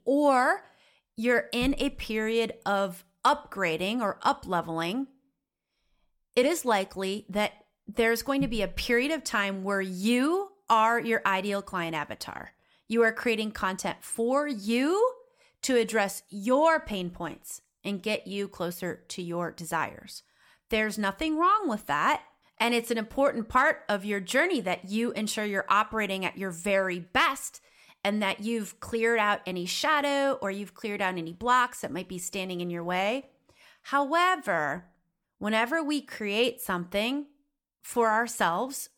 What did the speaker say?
or you're in a period of upgrading or upleveling. It is likely that there's going to be a period of time where you are your ideal client avatar. You are creating content for you to address your pain points and get you closer to your desires. There's nothing wrong with that, and it's an important part of your journey that you ensure you're operating at your very best. And that you've cleared out any shadow or you've cleared out any blocks that might be standing in your way. However, whenever we create something for ourselves,